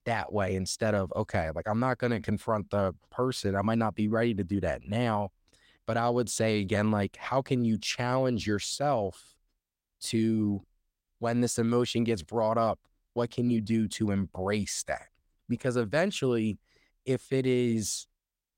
that way instead of, okay, like I'm not going to confront the person. I might not be ready to do that now. But I would say again, like, how can you challenge yourself to when this emotion gets brought up? What can you do to embrace that? Because eventually, if it is,